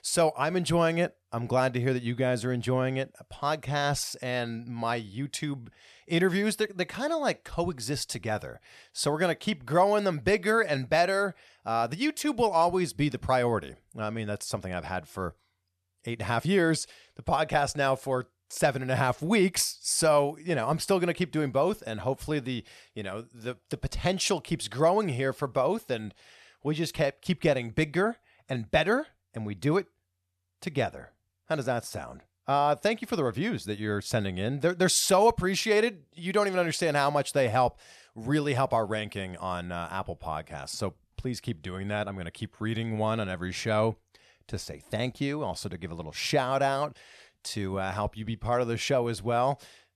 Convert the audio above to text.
so i'm enjoying it i'm glad to hear that you guys are enjoying it podcasts and my youtube interviews they kind of like coexist together so we're going to keep growing them bigger and better uh, the youtube will always be the priority i mean that's something i've had for eight and a half years the podcast now for seven and a half weeks so you know i'm still going to keep doing both and hopefully the you know the the potential keeps growing here for both and we just kept, keep getting bigger and better and we do it together how does that sound uh thank you for the reviews that you're sending in they're, they're so appreciated you don't even understand how much they help really help our ranking on uh, apple Podcasts. so please keep doing that i'm going to keep reading one on every show to say thank you also to give a little shout out to uh, help you be part of the show as well,